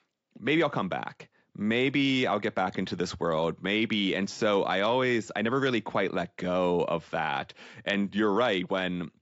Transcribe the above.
maybe I'll come back, maybe I'll get back into this world, maybe. And so I always, I never really quite let go of that. And you're right, when